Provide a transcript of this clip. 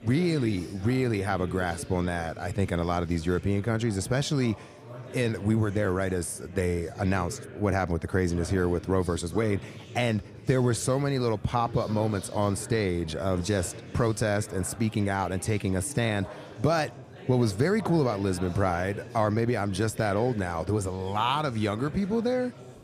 really really have a grasp on that. I think in a lot of these European countries, especially and we were there right as they announced what happened with the craziness here with Roe versus Wade. And there were so many little pop up moments on stage of just protest and speaking out and taking a stand. But what was very cool about Lisbon Pride, or maybe I'm just that old now, there was a lot of younger people there.